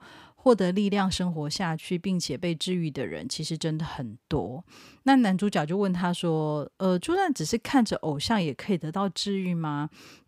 获得力量，生活下去，并且被治愈的人，其实真的很多。”那男主角就问她说：“呃，就算只是看着偶像，也可以得到治愈吗